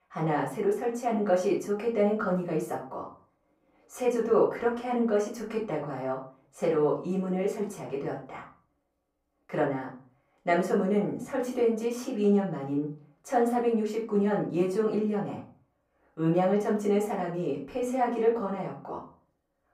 하나 새로 설치하는 것이 좋겠다는 건의가 있었고 세조도 그렇게 하는 것이 좋겠다고 하여 새로 이문을 설치하게 되었다. 그러나 남소문은 설치된 지 12년 만인 1469년 예종 1년에 음양을 점치는 사람이 폐쇄하기를 권하였고